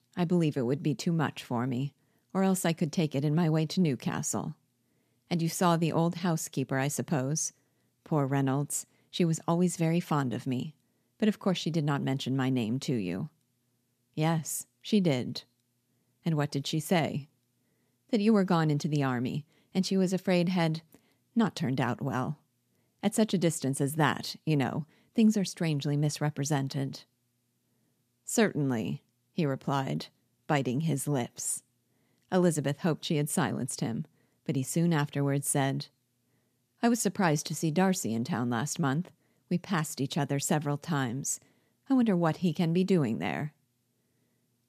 I believe it would be too much for me, or else I could take it in my way to Newcastle. And you saw the old housekeeper, I suppose. Poor Reynolds, she was always very fond of me. But of course she did not mention my name to you. Yes, she did. And what did she say? That you were gone into the army, and she was afraid had not turned out well. At such a distance as that, you know things are strangely misrepresented. Certainly, he replied, biting his lips. Elizabeth hoped she had silenced him, but he soon afterwards said, I was surprised to see Darcy in town last month. We passed each other several times. I wonder what he can be doing there.